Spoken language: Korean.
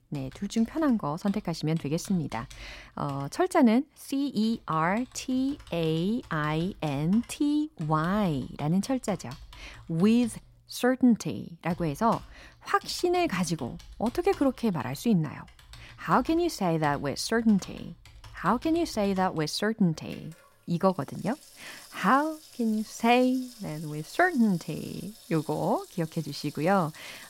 네, 둘중 편한 거 선택하시면 되겠습니다. 어, 철자는 c-e-r-t-a-i-n-t-y 라는 철자죠. with certainty 라고 해서 확신을 가지고 어떻게 그렇게 말할 수 있나요? how can you say that with certainty? how can you say that with certainty? 이거거든요. How can you say that with certainty? 이거 기억해 주시고요.